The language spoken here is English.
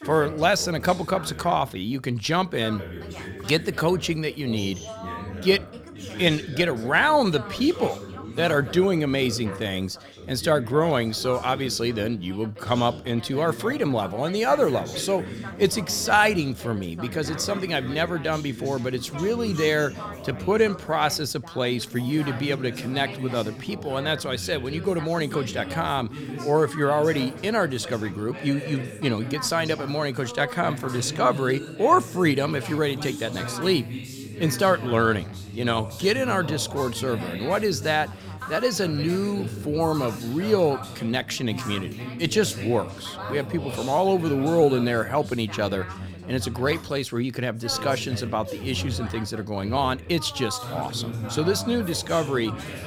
for less than a couple cups of coffee you can jump in get the coaching that you need get and get around the people that are doing amazing things and start growing. So obviously then you will come up into our freedom level and the other level. So it's exciting for me because it's something I've never done before, but it's really there to put in process a place for you to be able to connect with other people. And that's why I said when you go to morningcoach.com or if you're already in our discovery group, you you you know get signed up at morningcoach.com for discovery or freedom if you're ready to take that next leap and start learning you know get in our discord server and what is that that is a new form of real connection and community it just works we have people from all over the world and they're helping each other and it's a great place where you can have discussions about the issues and things that are going on it's just awesome so this new discovery